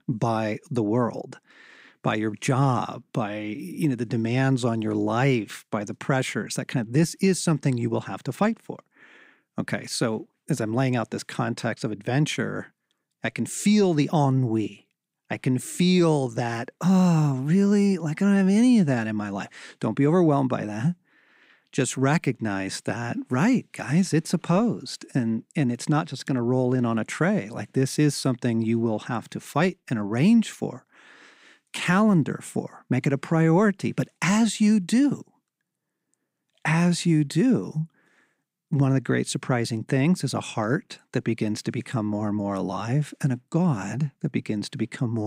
by the world, by your job, by, you know, the demands on your life, by the pressures, that kind of this is something you will have to fight for. Okay. So as I'm laying out this context of adventure, I can feel the ennui. I can feel that, oh, really? Like I don't have any of that in my life. Don't be overwhelmed by that. Just recognize that, right, guys, it's opposed. And, and it's not just going to roll in on a tray. Like, this is something you will have to fight and arrange for, calendar for, make it a priority. But as you do, as you do, one of the great surprising things is a heart that begins to become more and more alive and a God that begins to become